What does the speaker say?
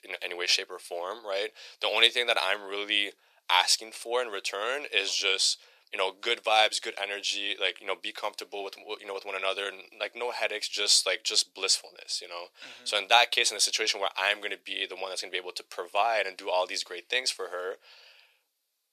in any way, shape, or form, right? The only thing that I'm really asking for in return is just... You know, good vibes, good energy. Like, you know, be comfortable with you know with one another, and like no headaches, just like just blissfulness. You know, mm-hmm. so in that case, in a situation where I'm going to be the one that's going to be able to provide and do all these great things for her,